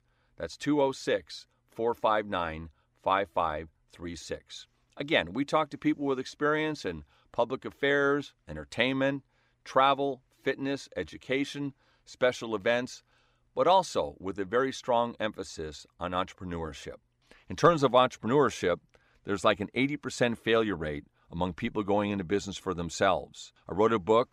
206-459-5536 again, we talk to people with experience in public affairs, entertainment, travel, fitness, education, special events, but also with a very strong emphasis on entrepreneurship. in terms of entrepreneurship, there's like an 80% failure rate among people going into business for themselves. i wrote a book